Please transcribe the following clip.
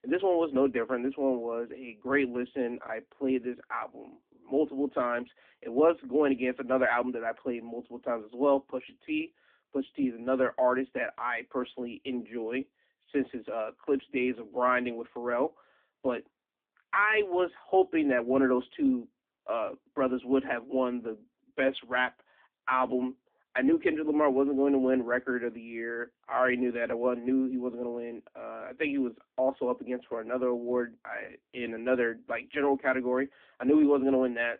And this one was no different. This one was a great listen. I played this album multiple times. It was going against another album that I played multiple times as well, Pusha T. Pusha T is another artist that I personally enjoy since his uh, clips days of grinding with Pharrell. But I was hoping that one of those two uh brothers would have won the best rap album. I knew Kendrick Lamar wasn't going to win Record of the Year. I already knew that. I was knew he wasn't going to win. Uh, I think he was also up against for another award, I, in another like general category. I knew he wasn't going to win that.